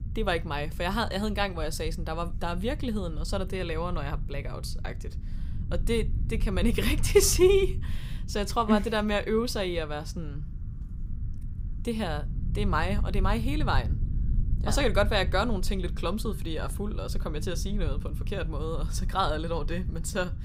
det var ikke mig. For jeg havde, jeg havde en gang, hvor jeg sagde, sådan, der, var, der er virkeligheden, og så er der det, jeg laver, når jeg har blackouts-agtigt. Og det, det kan man ikke rigtig sige. Så jeg tror bare, at det der med at øve sig i at være sådan, det her, det er mig, og det er mig hele vejen. Ja. Og så kan det godt være, at jeg gør nogle ting lidt klumset, fordi jeg er fuld, og så kommer jeg til at sige noget på en forkert måde, og så græder jeg lidt over det. Men så,